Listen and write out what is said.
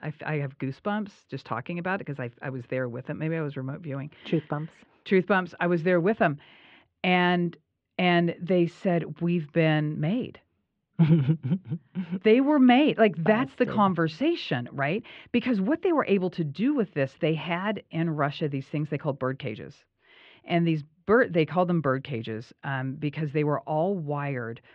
I, I have goosebumps just talking about it because I, I was there with them. Maybe I was remote viewing. Truth bumps. Truth bumps. I was there with them. And and they said we've been made they were made like that's the conversation right because what they were able to do with this they had in russia these things they called bird cages and these bird they called them bird cages um, because they were all wired